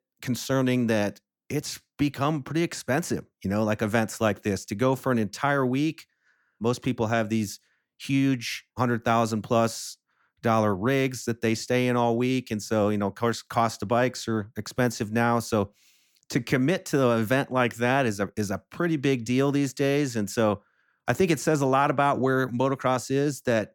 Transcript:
concerning that it's become pretty expensive you know like events like this to go for an entire week most people have these huge 100000 plus dollar rigs that they stay in all week and so you know of course cost of bikes are expensive now so to commit to an event like that is a, is a pretty big deal these days and so I think it says a lot about where motocross is that